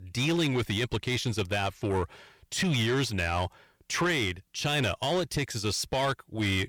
dealing with the implications of that for two years now. Trade, China. All it takes is a spark. We,